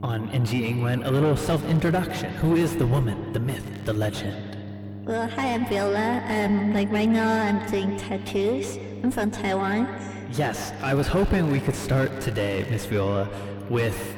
on NG Ngwen a little self introduction? Who is the woman, the myth, the legend? Well, hi, I'm Viola. Um like right now I'm doing tattoos. I'm from Taiwan. Yes. I was hoping we could start today, Miss Viola, with